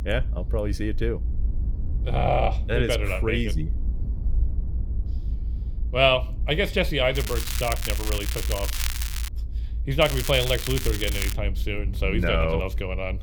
Yeah, I'll probably see it too. Uh, that is crazy well i guess jesse eisenberg's stock never really took off he's not going to be playing lex luthor again anytime soon so he's got no, nothing else going on